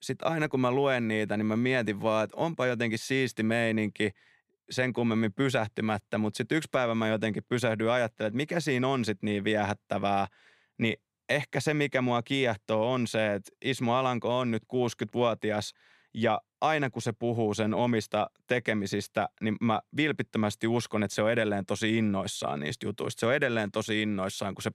sit aina kun mä luen niitä, niin mä mietin vaan, että onpa jotenkin siisti meininki, sen kummemmin pysähtymättä, mutta sit yksi päivä mä jotenkin pysähdy ajattelemaan, että mikä siinä on sit niin viehättävää, niin ehkä se, mikä mua kiehtoo, on se, että Ismo Alanko on nyt 60-vuotias ja aina kun se puhuu sen omista tekemisistä, niin mä vilpittömästi uskon, että se on edelleen tosi innoissaan niistä jutuista. Se on edelleen tosi innoissaan, kun se